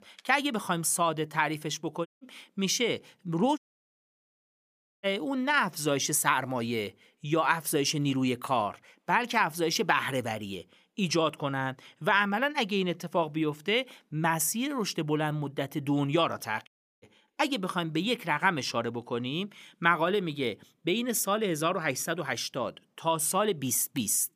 که اگه بخوایم ساده تعریفش بکنیم میشه رشدی منشه اون نه افزایش سرمایه یا افزایش نیروی کار بلکه افزایش بهرهوری ایجاد کنن و عملا اگه این اتفاق بیفته مسیر رشد بلند مدت دنیا را تغییر میده اگه بخوایم به یک رقم اشاره بکنیم مقاله میگه بین سال 1880 تا سال 2020